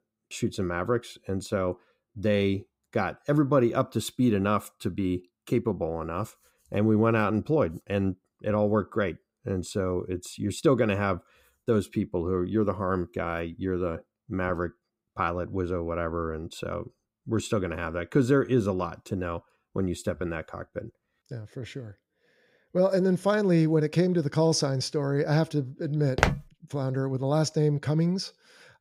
shoot some Mavericks. And so they got everybody up to speed enough to be capable enough. And we went out and deployed. And it all worked great. And so it's, you're still going to have those people who are, you're the harm guy, you're the maverick pilot, whizzo, whatever. And so we're still going to have that because there is a lot to know when you step in that cockpit. Yeah, for sure. Well, and then finally, when it came to the call sign story, I have to admit, Flounder, with the last name Cummings.